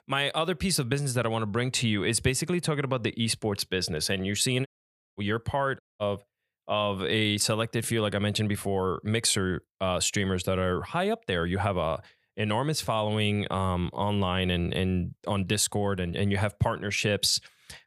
my other piece of business that i want to bring to you is basically talking about the esports business and you're seeing you're part of of a selected few, like I mentioned before, mixer uh, streamers that are high up there, you have a enormous following um, online and and on Discord, and and you have partnerships.